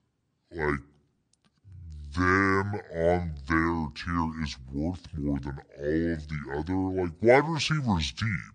like them on their tier is worth more than all of the other like wide receivers